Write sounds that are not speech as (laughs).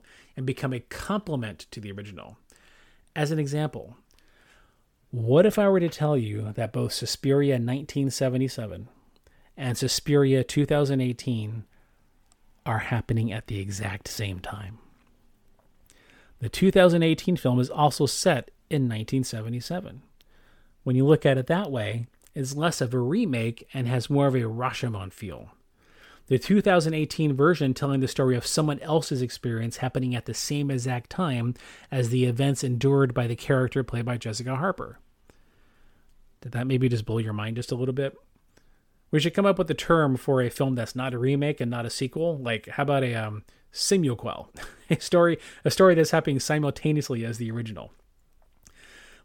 and become a complement to the original. As an example, what if I were to tell you that both Suspiria 1977 and Suspiria 2018 are happening at the exact same time? The 2018 film is also set in 1977. When you look at it that way, it's less of a remake and has more of a Rashomon feel. The 2018 version telling the story of someone else's experience happening at the same exact time as the events endured by the character played by Jessica Harper. Did that maybe just blow your mind just a little bit? We should come up with a term for a film that's not a remake and not a sequel, like how about a um, simulquel? (laughs) a story a story that's happening simultaneously as the original.